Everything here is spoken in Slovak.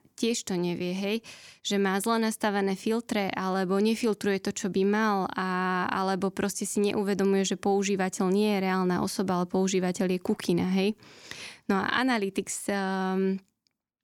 tiež to nevie, hej? že má zle nastavené filtre alebo nefiltruje to, čo by mal a, alebo proste si neuvedomuje, že používateľ nie je reálna osoba, ale používateľ je kukina. Hej? No a, analytics, um,